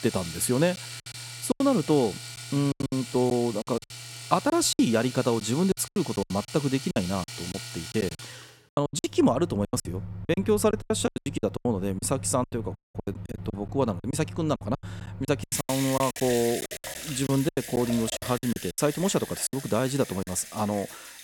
てたんですよね。そうななるとうーんとんんか新しいやり方を自分で作ることは全くできないなと思っていてあの時期もあると思いますよ。勉強されてらっしゃる時期だと思うので、美咲さんというか、これ、えっと、僕はなので、美咲くんなのかな、美咲さんは、こう自分でコーディングをし始めて、サイト模写とかってすごく大事だと思います。あの